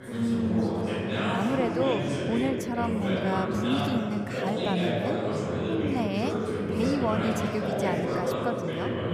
음, 아무래도 오늘처럼 뭔가 분위기 있는 가을 밤에는 혼내의 데이 원이 제격이지 않을까 싶거든요.